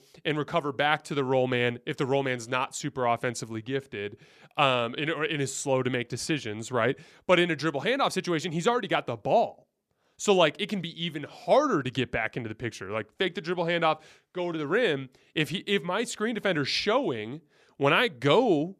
and recover back to the roll man if the roll man's not super offensively gifted um, and, or, and is slow to make decisions right but in a dribble handoff situation he's already got the ball so like it can be even harder to get back into the picture. Like fake the dribble handoff, go to the rim. If he if my screen defender's showing, when I go,